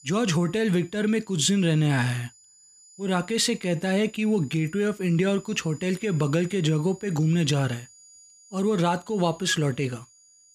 George hotel Victor में कुछ दिन रहने आया है वो राकेश से कहता है कि वो गेट वे ऑफ इंडिया और कुछ होटल के बगल के जगहों पे घूमने जा रहा है और वो रात को वापस लौटेगा